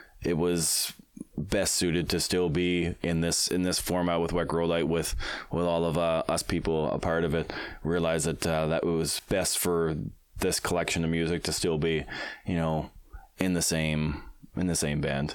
it was best suited to still be in this in this format with Weckrolight with with all of uh, us people a part of it realized that uh, that it was best for this collection of music to still be you know in the same. In the same band.